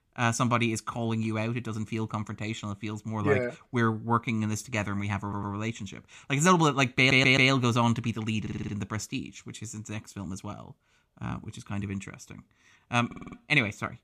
uh, somebody is calling you out, it doesn't feel confrontational. It feels more like yeah. we're working in this together and we have a relationship. Like it's notable that like Bale goes on to be the lead in the prestige, which is his next film as well. Uh, which is kind of interesting. Um anyway, sorry.